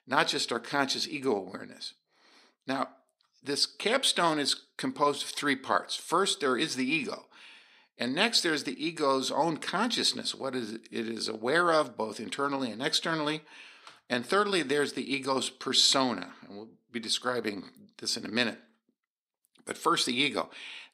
not just our conscious ego awareness. Now, this capstone is composed of three parts. First, there is the ego, and next, there's the ego's own consciousness, what it is aware of both internally and externally. And thirdly, there's the ego's persona. And we'll be describing this in a minute. But first, the ego.